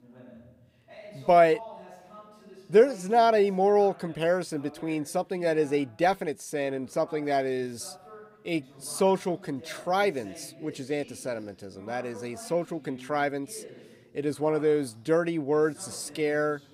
But. There's not a moral comparison between something that is a definite sin and something that is a social contrivance, which is anti-Semitism. That is a social contrivance. It is one of those dirty words to scare